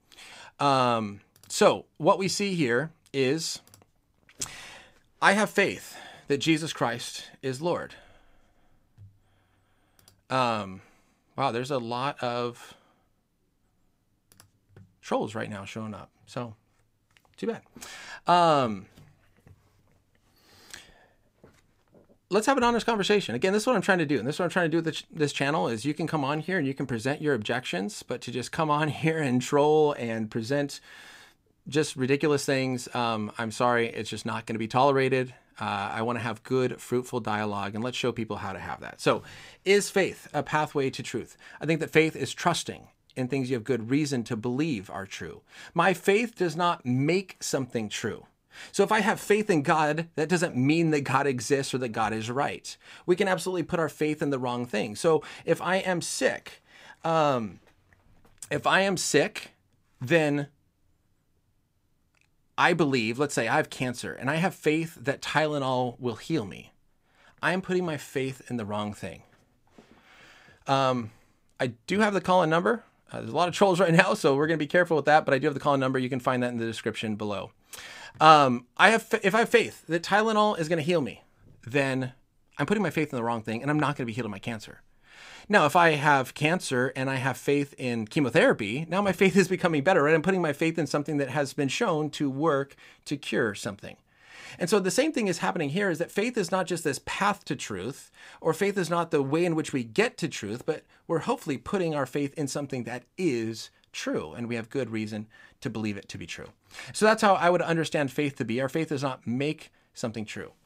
um, so what we see here is I have faith that Jesus Christ is Lord. Um, wow, there's a lot of trolls right now showing up. So, too bad. Um, let's have an honest conversation again this is what i'm trying to do and this is what i'm trying to do with this channel is you can come on here and you can present your objections but to just come on here and troll and present just ridiculous things um, i'm sorry it's just not going to be tolerated uh, i want to have good fruitful dialogue and let's show people how to have that so is faith a pathway to truth i think that faith is trusting in things you have good reason to believe are true my faith does not make something true so if I have faith in God, that doesn't mean that God exists or that God is right. We can absolutely put our faith in the wrong thing. So if I am sick, um if I am sick, then I believe, let's say I have cancer and I have faith that Tylenol will heal me. I am putting my faith in the wrong thing. Um I do have the call in number. Uh, there's a lot of trolls right now, so we're going to be careful with that, but I do have the call in number. You can find that in the description below. Um, I have, if I have faith that Tylenol is going to heal me, then I'm putting my faith in the wrong thing, and I'm not going to be healed of my cancer. Now, if I have cancer and I have faith in chemotherapy, now my faith is becoming better, right? I'm putting my faith in something that has been shown to work to cure something. And so the same thing is happening here: is that faith is not just this path to truth, or faith is not the way in which we get to truth, but we're hopefully putting our faith in something that is true, and we have good reason to believe it to be true. So that's how I would understand faith to be. Our faith does not make something true.